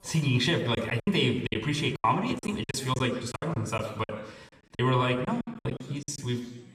Sinking Shift. Like I think they they appreciate comedy, it seemed it just feels like just talking to them and stuff. But they were like, No, like he's